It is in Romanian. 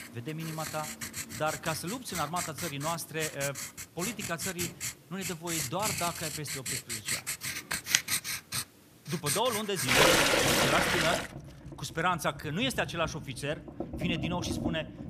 vedem inima ta. Dar ca să lupți în armata țării noastre, eh, politica țării nu ne dă voie doar dacă ai peste 18 ani. După două luni de zile, același tânăr, cu speranța că nu este același ofițer, vine din nou și spune,